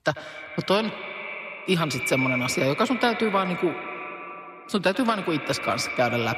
no toi nyt ihan sitten semmoinen asia, joka sun täytyy vaan niinku, sun täytyy vaan niinku käydä